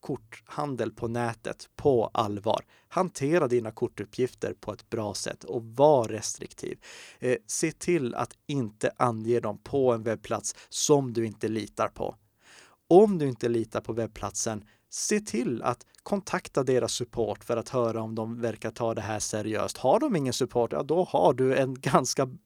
korthandel på nätet på allvar. Hantera dina kortuppgifter på ett bra sätt och var restriktiv. Eh, se till att inte ange dem på en webbplats som du inte litar på. Om du inte litar på webbplatsen, se till att kontakta deras support för att höra om de verkar ta det här seriöst. Har de ingen support, ja, då har du en ganska